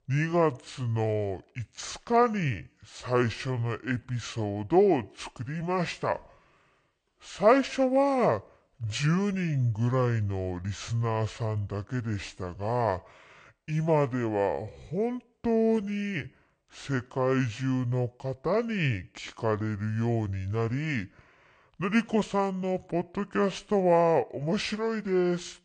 月の5日に最初のエピソードを作りました。最初は10人ぐらいのリスナーさんだけでしたが、今では本当に世界中の方に聞かれるようになり、のりこさんのポッドキャストは面白いです